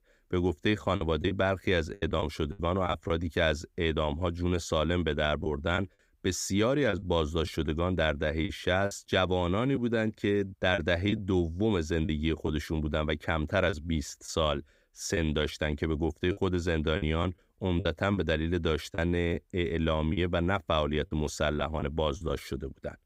به گفته خانواده برخی از اعدام شدگان و افرادی که از اعدامها جون سالم به در بردن، بسیاری از بازداشت شدگان در دهه 60 جوانانی بودند که در دهه دوم زندگی خودشون بودند و کمتر از 20 سال سن داشتند که به گفته خود زندانیان عمدتا به دلیل داشتن اعلامیه و نه فعالیت مسلحانه بازداشت شده بودند.